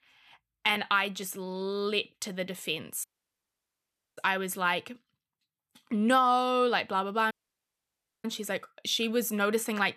and i just leapt to the defence i was like no like blah blah blah and she's like she was noticing